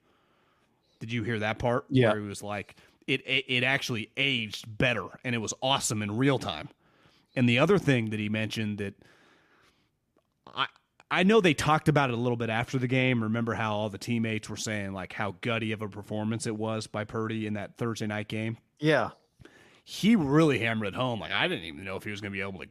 did you hear that part yeah He was like it, it it actually aged better and it was awesome in real time and the other thing that he mentioned that I I know they talked about it a little bit after the game remember how all the teammates were saying like how gutty of a performance it was by Purdy in that Thursday night game yeah he really hammered it home. Like I didn't even know if he was gonna be able to